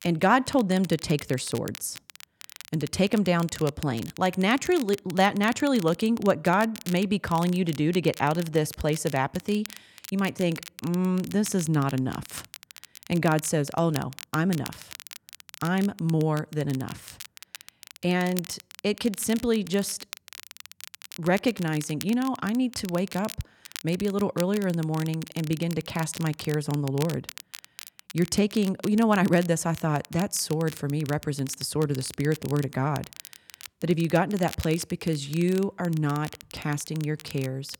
and god told them to take their swords and to take them down to a plane like naturally that naturally looking what god may be calling you to do to get out of this place of apathy you might think mm, this is not enough and god says oh no i'm enough i'm more than enough and it could simply just recognizing you know i need to wake up maybe a little earlier in the morning and begin to cast my cares on the lord you're taking. You know, when I read this, I thought that sword for me represents the sword of the spirit, the word of God. That have you gotten to that place because you are not casting your cares